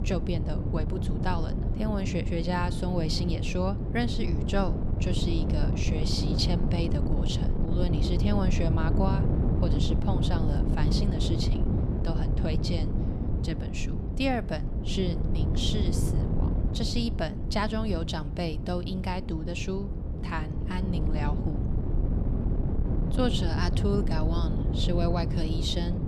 就变得微不足道了呢。天文学学家孙维新也说，认识宇宙就是一个学习谦卑的过程。无论你是天文学麻瓜，或者是碰上了烦心的事情，都很推荐这本书。第二本是《凝视死亡》，这是一本家中有长辈都应该读的书。谈安宁疗护，作者阿图·嘎旺是位外科医生。